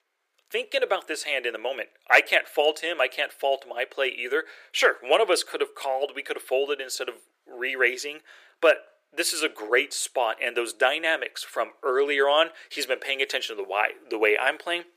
thinking about this hand in the moment, I can't fault him. I can't fault my play either. Sure, one of us could have called, we could have folded instead of re raising, but this is a great spot. And those dynamics from earlier on, he's been paying attention to the, why, the way I'm playing.